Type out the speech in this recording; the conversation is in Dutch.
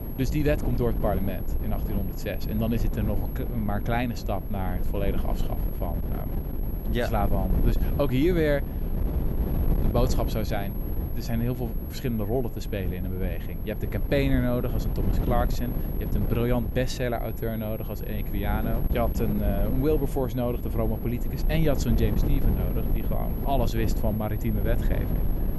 dus die wet komt door het parlement in 1806. En dan is het er nog een, maar een kleine stap... naar het volledige afschaffen van um, de yeah. slavenhandel. Dus ook hier weer de boodschap zou zijn... er zijn heel veel verschillende rollen te spelen in een beweging. Je hebt de campaigner nodig als een Thomas Clarkson. Je hebt een briljant bestseller auteur nodig als een Equiano. Je had een uh, Wilberforce nodig, de vrome Politicus. En je had zo'n James Stephen nodig... die gewoon alles wist van maritieme wetgeving.